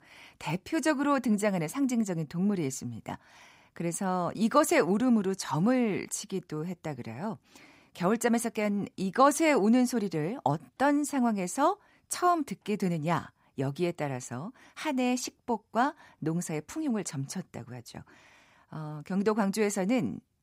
대표적으로 등장하는 상징적인 동물이 있습니다. 그래서 이것의 울음으로 점을 치기도 했다 그래요. 겨울잠에서 깬 이것의 우는 소리를 어떤 상황에서 처음 듣게 되느냐 여기에 따라서 한 해의 식복과 농사의 풍흉을 점쳤다고 하죠. 경기도 광주에서는